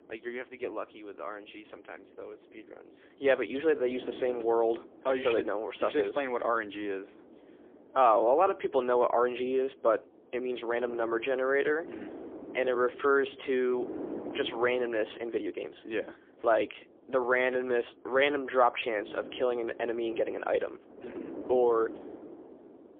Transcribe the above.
like you have to get lucky with the rng sometimes though with speedruns yeah but usually they use the same world oh oh you, so should, they know you stuff should explain is. what rng is oh uh, well, a lot of people know what rng is but it means random number generator Mm-hmm and it refers to just randomness in video games. Yeah. Like the randomness random drop chance of killing an enemy and getting an item mm-hmm. or